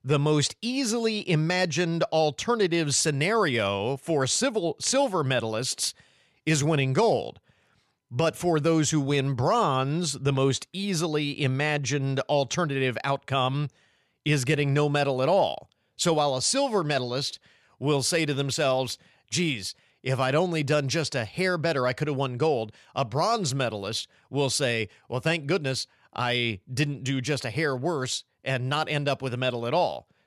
the most easily imagined alternative scenario for civil, silver medalists is winning gold. But for those who win bronze, the most easily imagined alternative outcome. Is getting no medal at all. So while a silver medalist will say to themselves, geez, if I'd only done just a hair better, I could have won gold, a bronze medalist will say, well, thank goodness I didn't do just a hair worse and not end up with a medal at all.